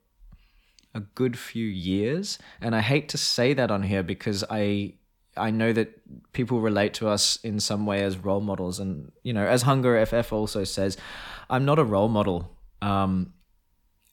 a good few years and i hate to say that on here because i i know that people relate to us in some way as role models and you know as hunger ff also says i'm not a role model um